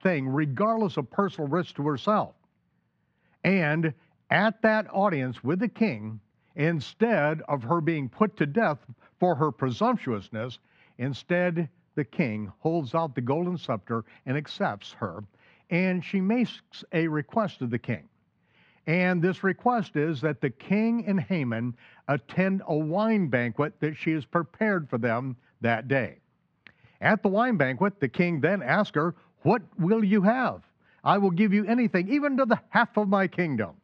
thing regardless of personal risk to herself and at that audience with the king instead of her being put to death for her presumptuousness instead the king holds out the golden scepter and accepts her and she makes a request to the king. And this request is that the king and Haman attend a wine banquet that she has prepared for them that day. At the wine banquet, the king then asks her, what will you have? I will give you anything, even to the half of my kingdom.